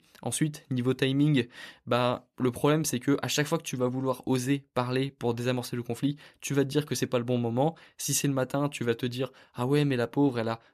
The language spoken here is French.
Ensuite, niveau timing, bah, le problème c'est qu'à chaque fois que tu vas vouloir oser parler pour désamorcer le conflit, tu vas te dire que c'est pas le bon moment. Si c'est le matin, tu vas te dire Ah ouais, mais la pauvre, elle a